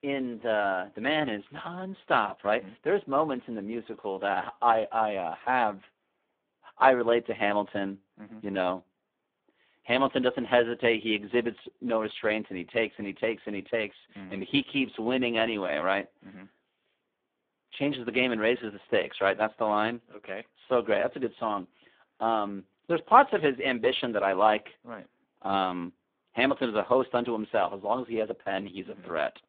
in the the man is nonstop, right? Mm-hmm. There's moments in the musical that I I uh, have I relate to Hamilton. Mm-hmm. You know, Hamilton doesn't hesitate. He exhibits no restraints, and he takes and he takes and he takes, mm-hmm. and he keeps winning anyway, right? Mm-hmm. Changes the game and raises the stakes, right? That's the line. Okay, it's so great. That's a good song. Um... There's parts of his ambition that I like. Right. Um, Hamilton is a host unto himself. As long as he has a pen, he's mm-hmm. a threat.